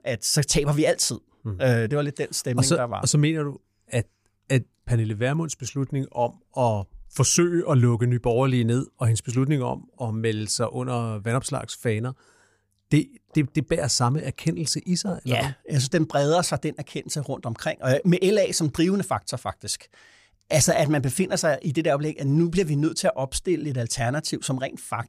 at så taber vi altid. Mm. Øh, det var lidt den stemning, så, der var. Og så mener du, at, at Pernille Vermunds beslutning om at forsøge at lukke nyborgerlige ned, og hendes beslutning om at melde sig under vandopslagsfaner, det, det, det bærer samme erkendelse i sig? Eller? Ja, altså den breder sig den erkendelse rundt omkring. Og med LA som drivende faktor faktisk. Altså, at man befinder sig i det der oplæg, at nu bliver vi nødt til at opstille et alternativ, som rent